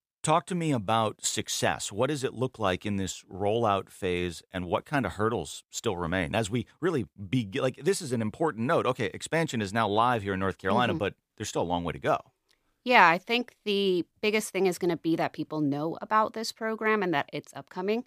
talk to me about success what does it look like in this rollout phase and what kind of hurdles still remain as we really begin like this is an important note okay expansion is now live here in North Carolina mm-hmm. but there's still a long way to go yeah, I think the biggest thing is going to be that people know about this program and that it's upcoming.